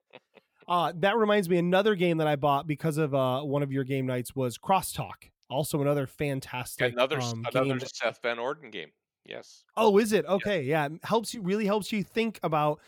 Uh, that reminds me. Another game that I bought because of uh, one of your game nights was Crosstalk. Also, another fantastic another, um, game another that... Seth Van Orden game. Yes. Oh, is it okay? Yeah. yeah, helps you really helps you think about